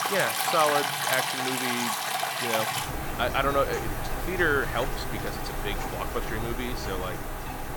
yeah solid action movie you know i i don't know if theater helps because it's a big blockbuster movie so like